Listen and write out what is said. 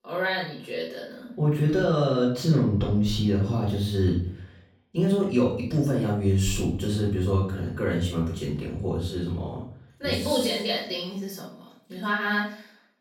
么？Oran，、right, 你觉得呢？我觉得这种东西的话，就是应该说有一部分要约束，就是比如说可能个人行为不检点或者是什么。那你不检点的定义是什么？你比如说他